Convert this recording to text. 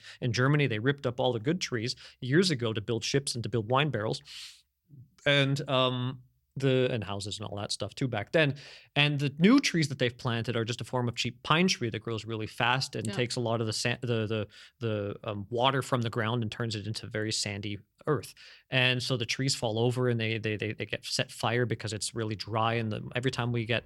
in Germany they ripped up all the good trees years ago to build ships and to build wine barrels and um and the and houses and all that stuff too back then and the new trees that they've planted are just a form of cheap pine tree that grows really fast and yeah. takes a lot of the sand, the the, the um, water from the ground and turns it into very sandy earth and so the trees fall over and they they they, they get set fire because it's really dry and the, every time we get